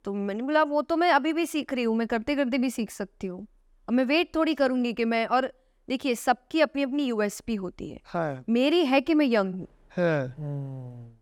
तो मैंने बोला वो तो मैं अभी भी सीख रही हूँ मैं करते करते भी सीख सकती हूँ अब मैं वेट थोड़ी करूंगी कि मैं और देखिए सबकी अपनी अपनी यूएसपी होती है हाँ। मेरी है कि मैं यंग हूँ